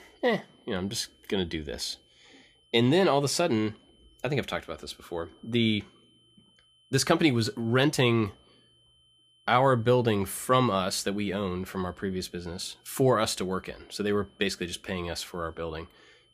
eh, you know, I'm just gonna do this. And then all of a sudden, I think I've talked about this before. The this company was renting our building from us that we owned from our previous business for us to work in. So they were basically just paying us for our building,